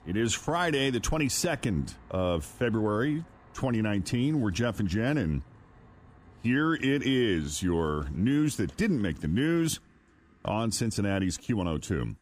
It is Friday, the 22nd of February, 2019. We're Jeff and Jen, and here it is your news that didn't make the news on Cincinnati's Q102.